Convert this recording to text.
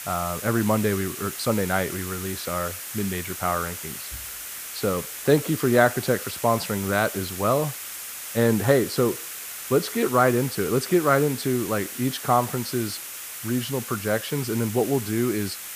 uh, every Monday we or Sunday night we release our mid-major power rankings. So thank you for Yakreatech for sponsoring that as well. And hey, so let's get right into it. Let's get right into like each conference's regional projections, and then what we'll do is